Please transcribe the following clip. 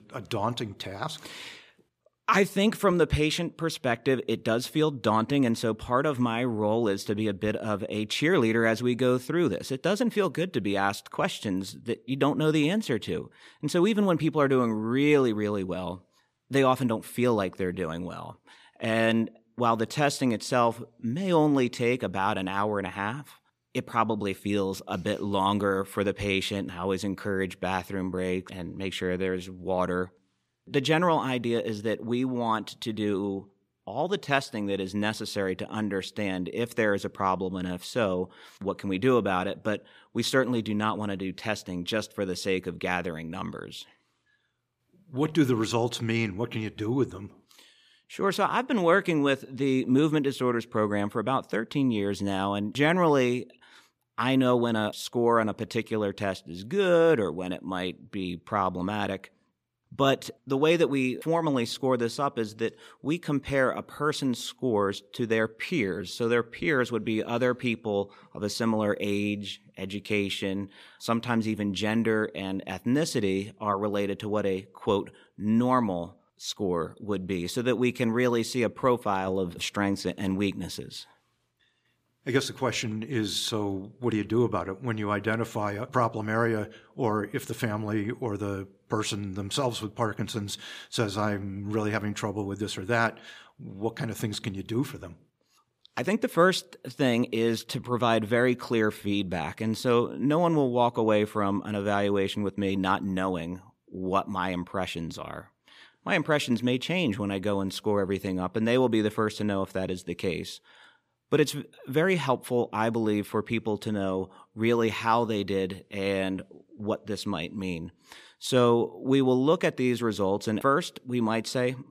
a daunting task? i think from the patient perspective it does feel daunting and so part of my role is to be a bit of a cheerleader as we go through this it doesn't feel good to be asked questions that you don't know the answer to and so even when people are doing really really well they often don't feel like they're doing well and while the testing itself may only take about an hour and a half it probably feels a bit longer for the patient i always encourage bathroom breaks and make sure there's water the general idea is that we want to do all the testing that is necessary to understand if there is a problem, and if so, what can we do about it? But we certainly do not want to do testing just for the sake of gathering numbers. What do the results mean? What can you do with them? Sure. So I've been working with the movement disorders program for about 13 years now, and generally I know when a score on a particular test is good or when it might be problematic. But the way that we formally score this up is that we compare a person's scores to their peers. So their peers would be other people of a similar age, education, sometimes even gender and ethnicity are related to what a, quote, normal score would be so that we can really see a profile of strengths and weaknesses. I guess the question is, so what do you do about it when you identify a problem area, or if the family or the person themselves with Parkinson's says, I'm really having trouble with this or that, what kind of things can you do for them? I think the first thing is to provide very clear feedback. And so no one will walk away from an evaluation with me not knowing what my impressions are. My impressions may change when I go and score everything up, and they will be the first to know if that is the case. But it's very helpful, I believe, for people to know really how they did and what this might mean. So we will look at these results and first we might say,